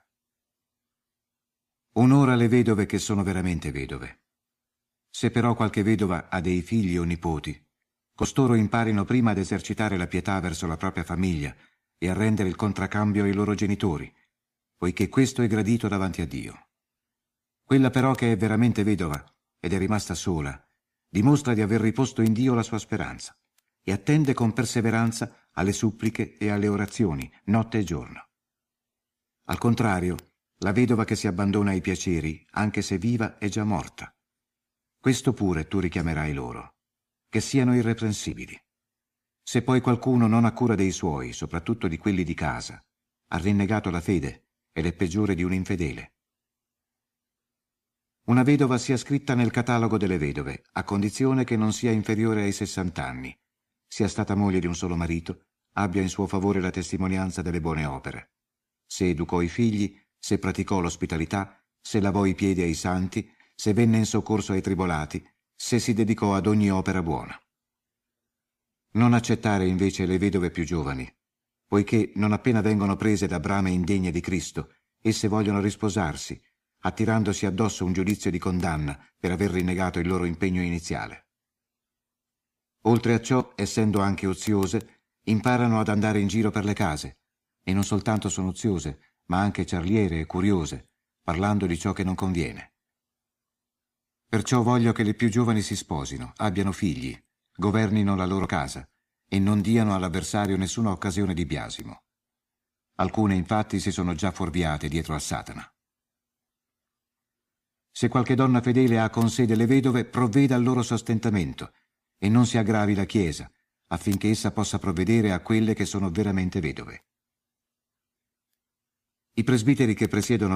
Onora le vedove che sono veramente vedove. Se però qualche vedova ha dei figli o nipoti, Costoro imparino prima ad esercitare la pietà verso la propria famiglia e a rendere il contraccambio ai loro genitori, poiché questo è gradito davanti a Dio. Quella però che è veramente vedova ed è rimasta sola dimostra di aver riposto in Dio la sua speranza e attende con perseveranza alle suppliche e alle orazioni, notte e giorno. Al contrario, la vedova che si abbandona ai piaceri, anche se viva, è già morta. Questo pure tu richiamerai loro che siano irreprensibili. Se poi qualcuno non ha cura dei suoi, soprattutto di quelli di casa, ha rinnegato la fede, ed è le peggiore di un infedele. Una vedova sia scritta nel catalogo delle vedove, a condizione che non sia inferiore ai sessant'anni, sia stata moglie di un solo marito, abbia in suo favore la testimonianza delle buone opere. Se educò i figli, se praticò l'ospitalità, se lavò i piedi ai santi, se venne in soccorso ai tribolati, se si dedicò ad ogni opera buona. Non accettare invece le vedove più giovani, poiché non appena vengono prese da brame indegne di Cristo, esse vogliono risposarsi, attirandosi addosso un giudizio di condanna per aver rinnegato il loro impegno iniziale. Oltre a ciò, essendo anche oziose, imparano ad andare in giro per le case, e non soltanto sono oziose, ma anche ciarliere e curiose, parlando di ciò che non conviene. Perciò voglio che le più giovani si sposino, abbiano figli, governino la loro casa e non diano all'avversario nessuna occasione di biasimo. Alcune infatti si sono già fuorviate dietro a Satana. Se qualche donna fedele ha con sé delle vedove, provveda al loro sostentamento e non si aggravi la Chiesa affinché essa possa provvedere a quelle che sono veramente vedove. I presbiteri che